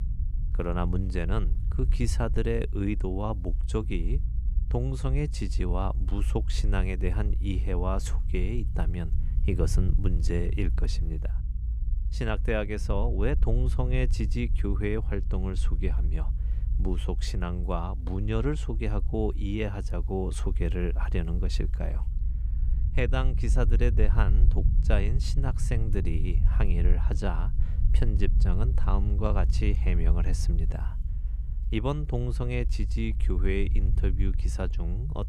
그러나 문제는 그 기사들의 의도와 목적이 동성애 지지와 무속신앙에 대한 이해와 소개에 있다면 이것은 문제일 것입니다. 신학대학에서 왜 동성애 지지 교회의 활동을 소개하며 무속 신앙과 무녀를 소개하고 이해하자고 소개를 하려는 것일까요? 해당 기사들에 대한 독자인 신학생들이 항의를 하자 편집장은 다음과 같이 해명을 했습니다. 이번 동성애 지지 교회 인터뷰 기사 중